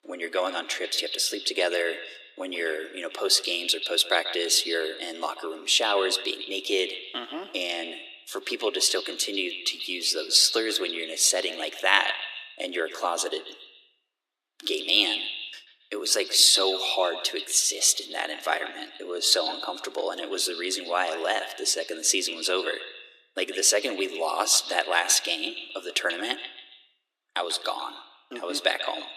When you're going on trips, you have to sleep together. When you're, you know, post games or post practice, you're in locker room showers being naked. Mm-hmm. And for people to still continue to use those slurs when you're in a setting like that and you're a closeted gay man, it was like so hard to exist in that environment. It was so uncomfortable. And it was the reason why I left the second the season was over like the second we lost that last game of the tournament i was gone mm-hmm. i was back home